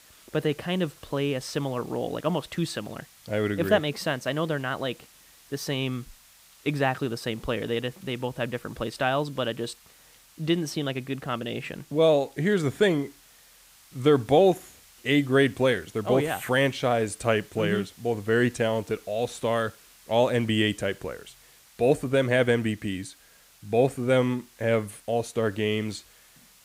but they kind of play a similar role like almost too similar i would agree if that makes sense i know they're not like the same exactly the same player they, they both have different play styles but it just didn't seem like a good combination well here's the thing they're both a-grade players they're both oh, yeah. franchise type players mm-hmm. both very talented all-star all nba type players both of them have MVPs, both of them have All Star games,